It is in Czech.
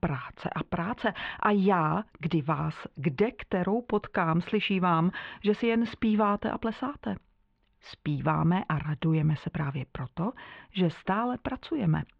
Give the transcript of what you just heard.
práce a práce. A já, kdy vás kde kterou potkám, slyší vám, že si jen zpíváte a plesáte. Spíváme a radujeme se právě proto, že stále pracujeme,